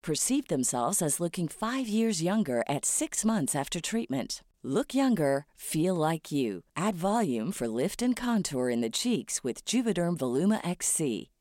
perceived themselves as looking 5 years younger at 6 months after treatment. Look younger, feel like you. Add volume for lift and contour in the cheeks with Juvederm Voluma XC.